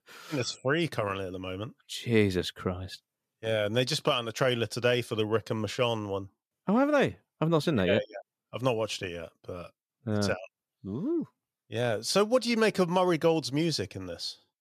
it's free currently at the moment. Jesus Christ. Yeah, and they just put on the trailer today for the Rick and Michonne one. Oh have they? I've not seen that yeah, yet. Yeah. I've not watched it yet, but uh, it's out. Ooh. Yeah. So what do you make of Murray Gold's music in this?